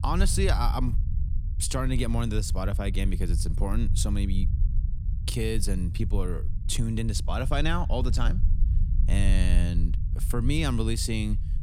honestly I, i'm starting to get more into the spotify game because it's important so many kids and people are tuned into spotify now all the time and for me i'm releasing